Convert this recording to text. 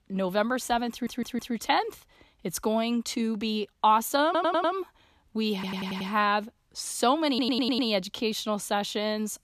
November 7th through 10th. It's going to be awesome. We have so many educational sessions.